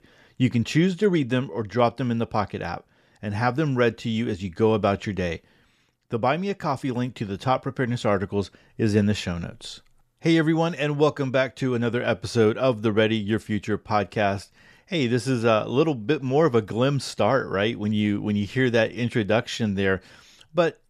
You can choose to read them or drop them in the Pocket app and have them read to you as you go about your day. The buy me a coffee link to the top preparedness articles is in the show notes. Hey everyone and welcome back to another episode of the Ready Your Future podcast. Hey, this is a little bit more of a glimpse start, right? When you when you hear that introduction there, but